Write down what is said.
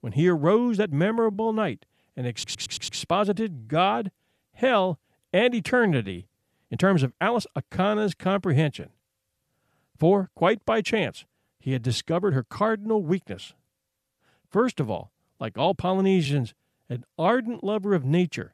when he arose that memorable night and exposited God, hell, and eternity, in terms of Alice Akana's comprehension. For quite by chance, he had discovered her cardinal weakness. First of all, like all Polynesians, an ardent lover of nature,